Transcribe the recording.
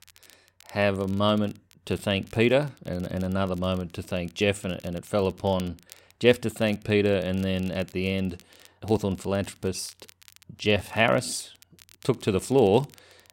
have a moment to thank Peter and, and another moment to thank Jeff, and it, and it fell upon Jeff to thank Peter. And then at the end, Hawthorne philanthropist Jeff Harris took to the floor